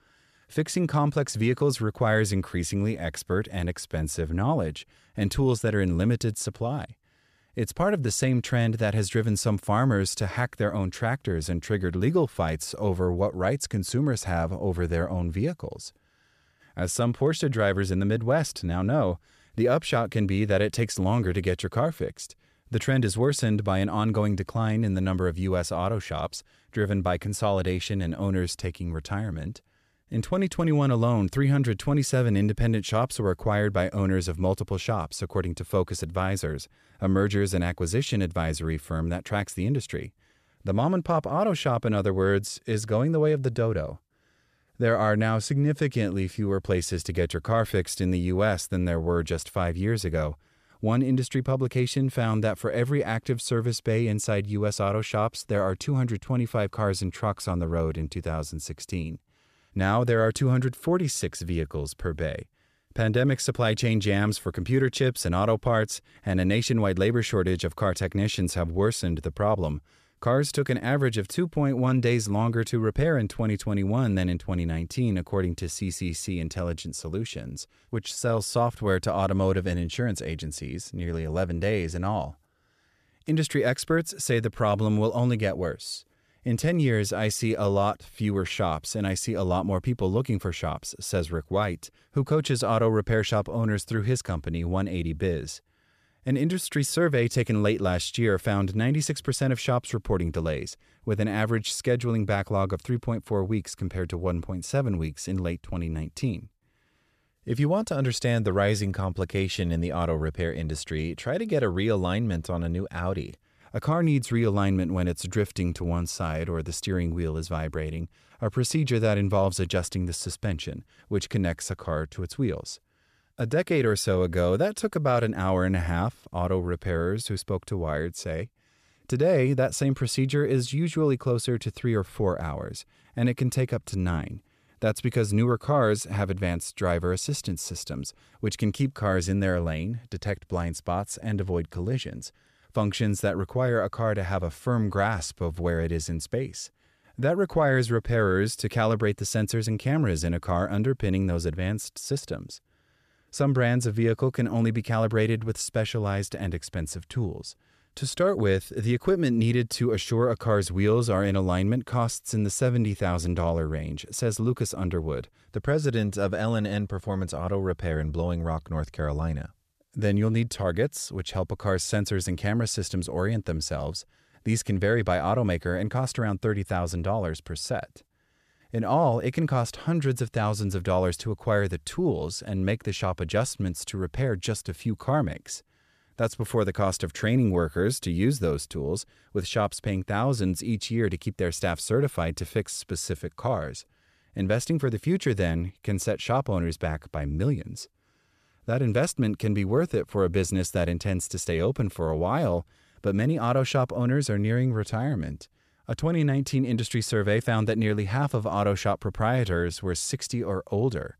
Fixing complex vehicles requires increasingly expert and expensive knowledge and tools that are in limited supply. It's part of the same trend that has driven some farmers to hack their own tractors and triggered legal fights over what rights consumers have over their own vehicles. As some Porsche drivers in the Midwest now know, the upshot can be that it takes longer to get your car fixed. The trend is worsened by an ongoing decline in the number of U.S. auto shops, driven by consolidation and owners taking retirement. In 2021 alone, 327 independent shops were acquired by owners of multiple shops, according to Focus Advisors, a mergers and acquisition advisory firm that tracks the industry. The mom and pop auto shop, in other words, is going the way of the dodo. There are now significantly fewer places to get your car fixed in the U.S. than there were just five years ago. One industry publication found that for every active service bay inside U.S. auto shops, there are 225 cars and trucks on the road in 2016. Now there are 246 vehicles per bay. Pandemic supply chain jams for computer chips and auto parts, and a nationwide labor shortage of car technicians have worsened the problem. Cars took an average of 2.1 days longer to repair in 2021 than in 2019, according to CCC Intelligent Solutions, which sells software to automotive and insurance agencies nearly 11 days in all. Industry experts say the problem will only get worse. In 10 years, I see a lot fewer shops and I see a lot more people looking for shops, says Rick White, who coaches auto repair shop owners through his company, 180Biz. An industry survey taken late last year found 96% of shops reporting delays, with an average scheduling backlog of 3.4 weeks compared to 1.7 weeks in late 2019. If you want to understand the rising complication in the auto repair industry, try to get a realignment on a new Audi. A car needs realignment when it's drifting to one side or the steering wheel is vibrating, a procedure that involves adjusting the suspension, which connects a car to its wheels. A decade or so ago, that took about an hour and a half, auto repairers who spoke to Wired say. Today, that same procedure is usually closer to three or four hours, and it can take up to nine. That's because newer cars have advanced driver assistance systems, which can keep cars in their lane, detect blind spots, and avoid collisions functions that require a car to have a firm grasp of where it is in space that requires repairers to calibrate the sensors and cameras in a car underpinning those advanced systems some brands of vehicle can only be calibrated with specialized and expensive tools to start with the equipment needed to assure a car's wheels are in alignment costs in the $70000 range says lucas underwood the president of l n n performance auto repair in blowing rock north carolina then you'll need targets, which help a car's sensors and camera systems orient themselves. These can vary by automaker and cost around $30,000 per set. In all, it can cost hundreds of thousands of dollars to acquire the tools and make the shop adjustments to repair just a few car makes. That's before the cost of training workers to use those tools, with shops paying thousands each year to keep their staff certified to fix specific cars. Investing for the future, then, can set shop owners back by millions. That investment can be worth it for a business that intends to stay open for a while, but many auto shop owners are nearing retirement. A 2019 industry survey found that nearly half of auto shop proprietors were 60 or older,